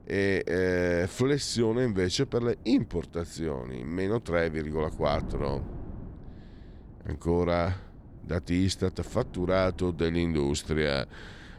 e eh, flessione invece per le importazioni, meno 3,4. Ancora dati Istat fatturato dell'industria.